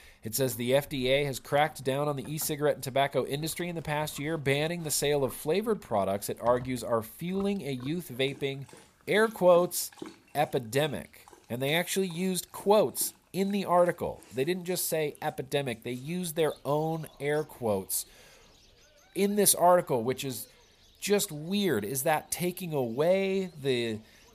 it says the fda has cracked down on the e-cigarette and tobacco industry in the past year banning the sale of flavored products it argues are fueling a youth vaping air quotes epidemic and they actually used quotes in the article. They didn't just say epidemic, they used their own air quotes in this article which is just weird. Is that taking away the